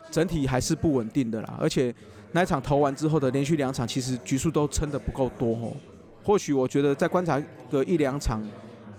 整体还是不稳定的啦。而且那一场投完之后的连续两场，其实局数都撑得不够多哦。或许我觉得再观察个一两场